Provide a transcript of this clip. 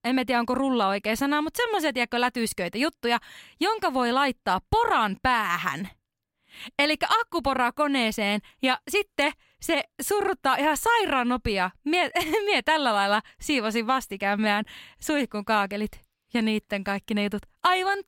en mä tiedä, onko rulla oikea sana, mutta semmoisia tiedätkö lätyysköitä juttuja, jonka voi laittaa poran päähän. Eli poraa koneeseen ja sitten se surruttaa ihan sairaan nopeaa mie, mie, tällä lailla siivosin vastikään meidän suihkun kaakelit ja niiden kaikki ne jutut. Aivan